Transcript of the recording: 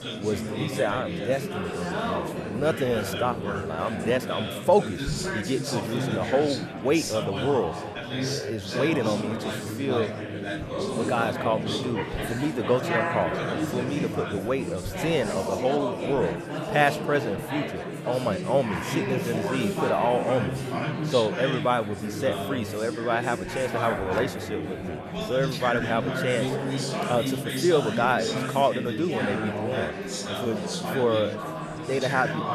was he said, I am destined to go to Jerusalem. Nothing is stopping me. Like I'm destined, I'm focused to get to Jerusalem. The whole weight of the world is waiting on me to fulfill what God has called me to do. For me to go to that cross. For me to put the weight of sin of the whole world, past, present, and future, on my on me. Sickness and disease put it all on me. So everybody would be set free. So everybody have a chance to have a relationship with me. So everybody will have a chance uh, to fulfill what God has called them to do when they be born. For for they to have be,